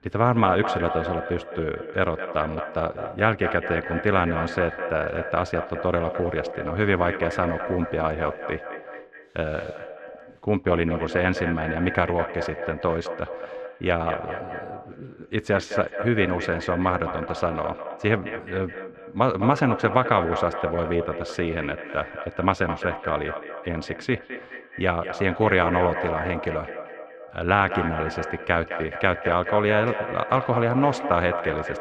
Niitä varmaan yksilötasolla pystyy erottaa, mutta jälkikäteen kun tilanne on se, että, että asiat on todella kurjasti, on hyvin vaikea sanoa kumpi aiheutti kumpi oli niin se ensimmäinen ja mikä ruokki sitten toista. Ja itse asiassa hyvin usein se on mahdotonta sanoa. Siihen masennuksen vakavuusaste voi viitata siihen, että, että masennus ehkä oli ensiksi. Ja siihen kurjaan olotilaan henkilö lääkinnällisesti käytti, käytti alkoholia. alkoholia nostaa